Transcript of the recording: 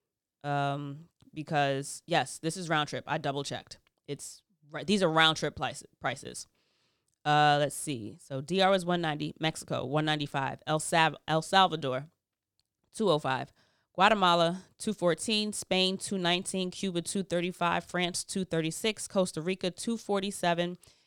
because yes this is round trip i double checked it's these are round trip prices uh, let's see so dr is 190 mexico 195 el salvador 205 guatemala 214 spain 219 cuba 235 france 236 costa rica 247